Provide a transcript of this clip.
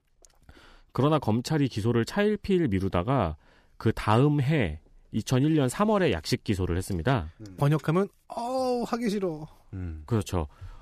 그러나 검찰이 기소를 차일피일 미루다가 그 다음 해 2001년 3월에 약식 기소를 했습니다. 음. 번역하면 어 하기 싫어. 음, 그렇죠.